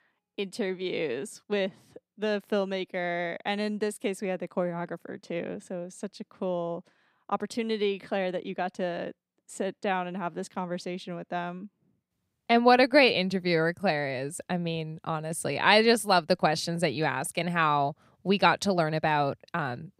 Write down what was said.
interviews with the filmmaker. And in this case, we had the choreographer too. So it was such a cool opportunity, Claire, that you got to sit down and have this conversation with them. And what a great interviewer Claire is. I mean, honestly, I just love the questions that you ask and how. We got to learn about, um,